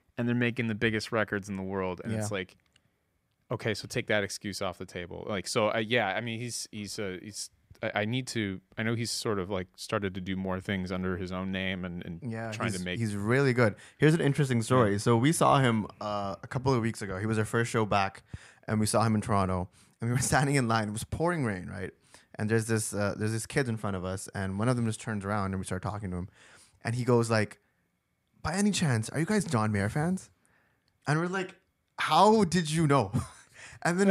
and they're making the biggest records in the world. And yeah. it's like, okay, so take that excuse off the table. Like so uh, yeah, I mean, he's he's uh, he's I, I need to, I know he's sort of like started to do more things under his own name and, and yeah trying to make he's really good. Here's an interesting story. Yeah. So we saw him uh, a couple of weeks ago. He was our first show back and we saw him in Toronto. And we were standing in line. It was pouring rain, right? And there's this, uh, there's this kid in front of us. And one of them just turns around, and we start talking to him. And he goes like, "By any chance, are you guys Don Mayer fans?" And we're like, "How did you know?" and then